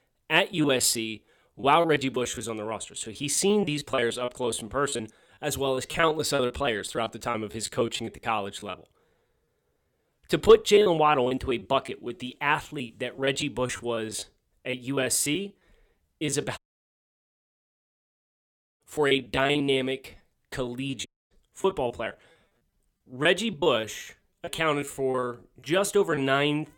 at USC while Reggie Bush was on the roster. So he's seen these players up close in person, as well as countless other players throughout the time of his coaching at the college level. To put Jalen Waddell into a bucket with the athlete that Reggie Bush was at USC is about for a dynamic collegiate football player. Reggie Bush accounted for just over